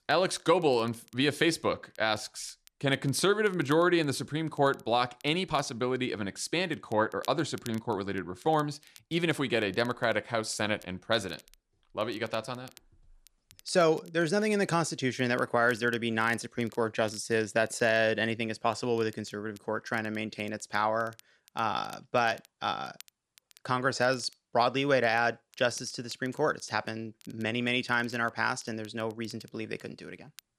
Alex Goebel via Facebook asks, can a conservative majority in the Supreme Court block any possibility of an expanded court or other Supreme Court related reforms, even if we get a Democratic House, Senate and president? Love it. You got thoughts on that? so there's nothing in the constitution that requires there to be nine supreme court justices that said anything is possible with a conservative court trying to maintain its power uh, but uh, congress has broad way to add justice to the supreme court it's happened many many times in our past and there's no reason to believe they couldn't do it again